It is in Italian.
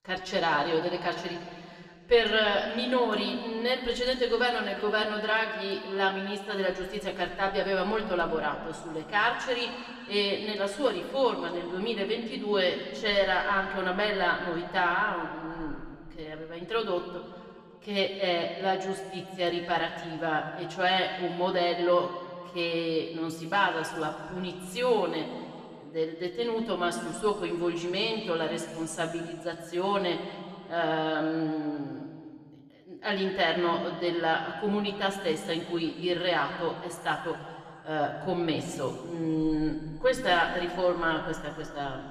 carcerario delle carceri. Per minori, nel precedente governo, nel governo Draghi, la ministra della giustizia Cartabia aveva molto lavorato sulle carceri e nella sua riforma del 2022 c'era anche una bella novità um, che aveva introdotto, che è la giustizia riparativa, e cioè un modello che non si basa sulla punizione del detenuto, ma sul suo coinvolgimento, la responsabilizzazione. Um, all'interno della comunità stessa in cui il reato è stato uh, commesso mm, questa riforma questa questa